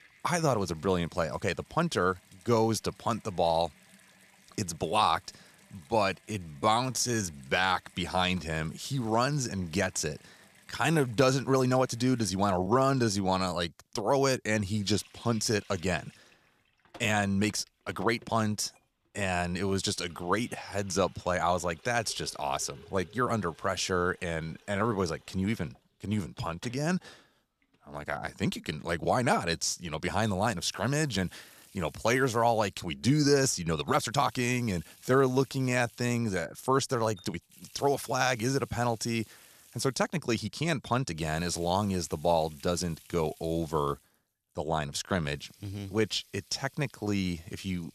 I thought it was a brilliant play. Okay, the punter goes to punt the ball. It's blocked, but it bounces back behind him. He runs and gets it. Kind of doesn't really know what to do. Does he want to run? Does he want to like throw it and he just punts it again. And makes a great punt and it was just a great heads up play. I was like that's just awesome. Like you're under pressure and and everybody's like can you even can you even punt again? I'm like, I think you can. Like, why not? It's, you know, behind the line of scrimmage. And, you know, players are all like, can we do this? You know, the refs are talking and they're looking at things. At first, they're like, do we throw a flag? Is it a penalty? And so technically, he can punt again as long as the ball doesn't go over the line of scrimmage, mm-hmm. which it technically, if you